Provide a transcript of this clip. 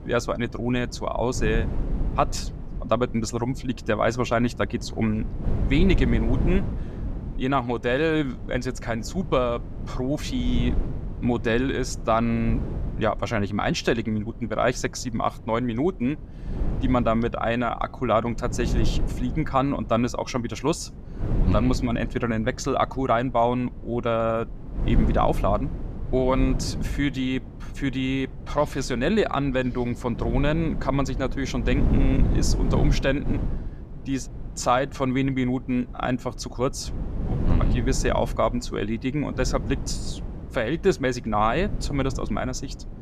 Wer so eine Drohne zu Hause hat und damit ein bisschen rumfliegt, der weiß wahrscheinlich, da geht es um wenige Minuten. Je nach Modell, wenn es jetzt kein Super-Profi-Modell ist, dann ja wahrscheinlich im einstelligen Minutenbereich, sechs, sieben, acht, neun Minuten, die man dann mit einer Akkuladung tatsächlich fliegen kann und dann ist auch schon wieder Schluss. Und dann mhm. muss man entweder einen Wechselakku reinbauen oder eben wieder aufladen. Und für die, für die professionelle Anwendung von Drohnen kann man sich natürlich schon denken, ist unter Umständen die Zeit von wenigen Minuten einfach zu kurz, um mhm. gewisse Aufgaben zu erledigen. Und deshalb liegt es verhältnismäßig nahe, zumindest aus meiner Sicht,